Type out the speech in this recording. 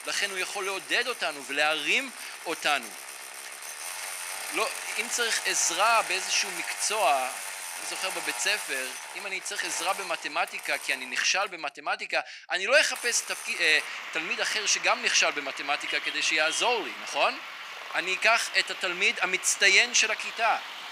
לכן הוא יכול לעודד אותנו ולהרים אותנו לא אם צריך עזרה באיזשהו מקצוע אני זוכר בבית ספר אם אני צריך עזרה במתמטיקה כי אני נכשל במתמטיקה אני לא אחפש תפק... תלמיד אחר שגם נכשל במתמטיקה כדי שיעזור לי נכון? אני אקח את התלמיד המצטיין של הכיתה